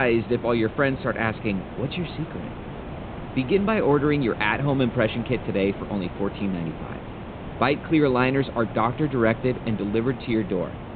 if all your friends start asking what's your secret begin by ordering your at-home impression kit today for only $14.95 bite clear aligners are doctor directed and delivered to your door